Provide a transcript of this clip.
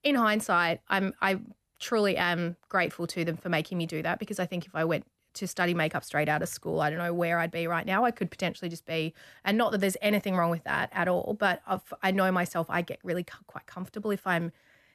in hindsight, i'm I truly am grateful to them for making me do that, because i think if i went to study makeup straight out of school, i don't know where i'd be right now. i could potentially just be, and not that there's anything wrong with that at all, but i know myself. i get really cu- quite comfortable if i'm